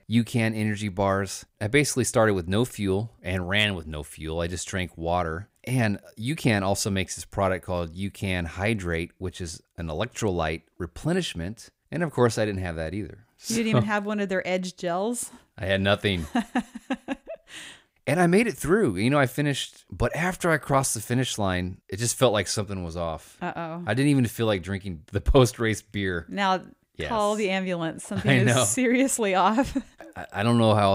UCAN energy bars. I basically started with no fuel and ran with no fuel. I just drank water. And UCAN also makes this product called UCAN Hydrate, which is an electrolyte replenishment. And of course, I didn't have that either. You so, didn't even have one of their edge gels? I had nothing. And I made it through. You know, I finished, but after I crossed the finish line, it just felt like something was off. Uh oh. I didn't even feel like drinking the post race beer. Now yes. call the ambulance. Something I know. is seriously off. I, I don't know how